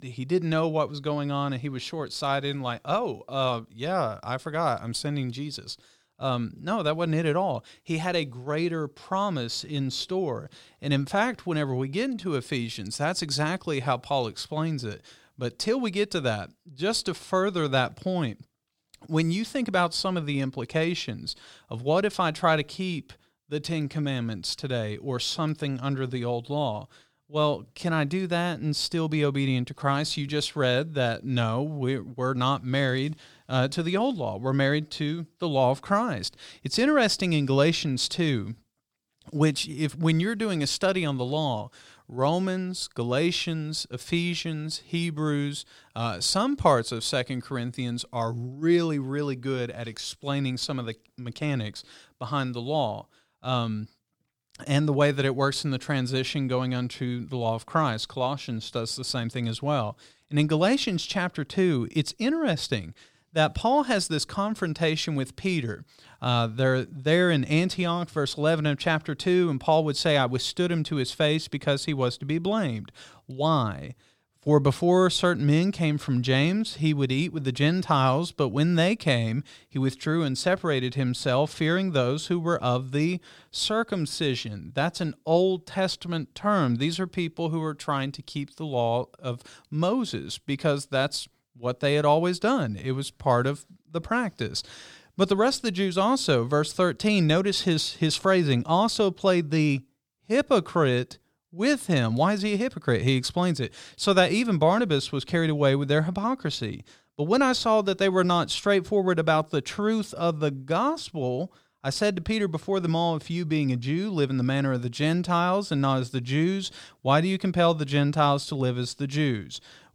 he didn't know what was going on and he was short sighted and like oh uh, yeah I forgot I'm sending Jesus. Um, no, that wasn't it at all. He had a greater promise in store. And in fact, whenever we get into Ephesians, that's exactly how Paul explains it. But till we get to that, just to further that point, when you think about some of the implications of what if I try to keep the Ten Commandments today or something under the old law? well can i do that and still be obedient to christ you just read that no we're not married uh, to the old law we're married to the law of christ it's interesting in galatians 2 which if when you're doing a study on the law romans galatians ephesians hebrews uh, some parts of second corinthians are really really good at explaining some of the mechanics behind the law um, and the way that it works in the transition going unto the law of Christ, Colossians does the same thing as well, and in Galatians chapter two it's interesting that Paul has this confrontation with Peter uh, they're there in Antioch, verse eleven of chapter two, and Paul would say, "I withstood him to his face because he was to be blamed." why? For before certain men came from James, he would eat with the Gentiles, but when they came, he withdrew and separated himself, fearing those who were of the circumcision. That's an Old Testament term. These are people who were trying to keep the law of Moses because that's what they had always done. It was part of the practice. But the rest of the Jews also, verse 13, notice his, his phrasing, also played the hypocrite. With him. Why is he a hypocrite? He explains it. So that even Barnabas was carried away with their hypocrisy. But when I saw that they were not straightforward about the truth of the gospel, I said to Peter, Before them all, if you, being a Jew, live in the manner of the Gentiles and not as the Jews, why do you compel the Gentiles to live as the Jews?